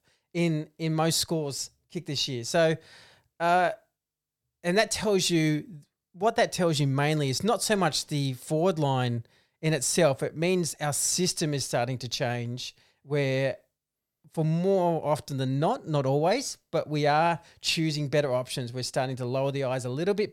in, in most scores kicked this year. So, uh, and that tells you. What that tells you mainly is not so much the forward line in itself. It means our system is starting to change. Where, for more often than not, not always, but we are choosing better options. We're starting to lower the eyes a little bit